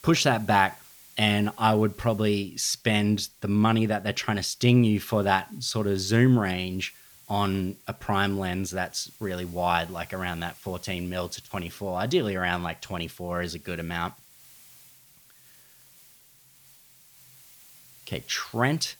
push that back. And I would probably spend the money that they're trying to sting you for that sort of zoom range on a prime lens that's really wide, like around that 14 mil to 24. Ideally, around like 24 is a good amount. Okay, Trent